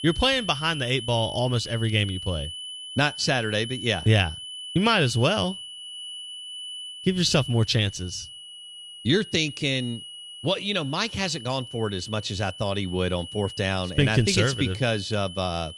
you're playing behind the eight ball almost every game you play not saturday but yeah yeah you might as well give yourself more chances you're thinking well you know mike hasn't gone for it as much as i thought he would on fourth down and i think it's because of uh you